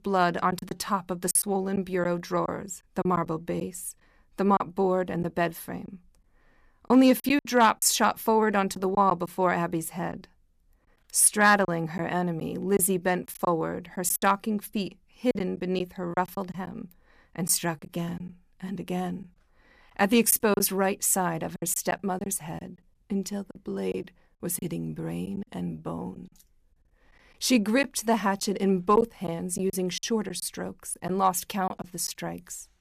blood onto the top of the swollen bureau drawers, the marble base, the mop board, and the bed frame. Only a few drops shot forward onto the wall before Abby's head. Straddling her enemy, Lizzie bent forward, her stocking feet hidden beneath her ruffled hem, and struck again and again. At the exposed right side of her stepmother's head until the blade was hitting brain and bone. She gripped the hatchet in both hands using shorter strokes and lost count of the strikes.